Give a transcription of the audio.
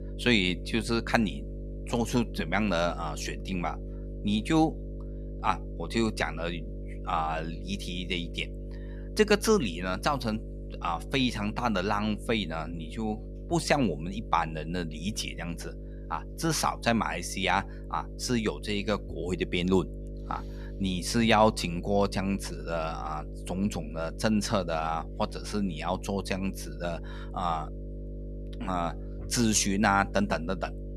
，所以就是看你。做出怎么样的啊选定吧？你就啊，我就讲了啊离题这一点，这个治理呢造成啊非常大的浪费呢。你就不像我们一般人的理解这样子啊，至少在马来西亚啊是有这一个国会的辩论啊，你是要经过这样子的啊种种的政策的，或者是你要做这样子的啊啊咨询啊等等等等。